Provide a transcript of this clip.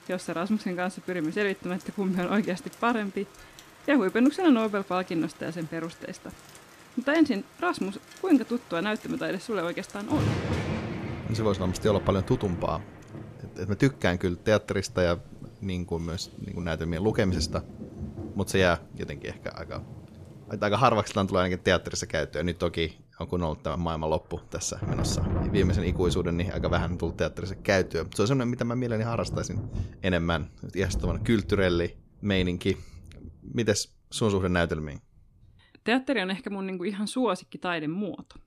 jossa Rasmusen kanssa pyrimme selvittämättä, että kumpi on oikeasti parempi, ja huipennuksena Nobel-palkinnosta ja sen perusteista. Mutta ensin, Rasmus, kuinka tuttua näyttämätaide sulle oikeastaan on? Se voisi varmasti olla paljon tutumpaa, et, et, mä tykkään kyllä teatterista ja niinku myös niinku näytelmien lukemisesta, mutta se jää jotenkin ehkä aika, aika harvaksi, Tämä on tullut ainakin teatterissa käyttöön. Nyt toki on kun ollut tämä maailman loppu tässä menossa ja viimeisen ikuisuuden, niin aika vähän on tullut teatterissa käyttöön. Se on semmoinen, mitä mä mieleni harrastaisin enemmän, et ihan semmoinen kylttyrelli meininki. Mites sun näytelmiin? Teatteri on ehkä mun niinku ihan suosikki taiden muoto.